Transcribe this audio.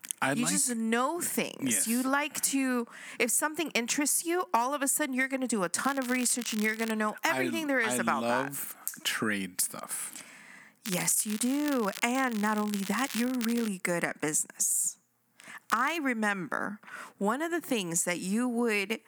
I you like, just know things yes. you like to if something interests you all of a sudden you're going to do a ton of research and you're going to know everything I, there is I about love that. trade stuff Yes, you do. And not only that, you're really good at business. I remember one of the things that you would,